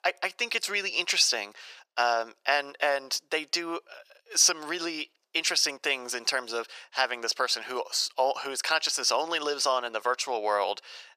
I I think it's really interesting, Um, and and they do some really Interesting things in terms of having this person who, all, whose consciousness only lives on in the virtual world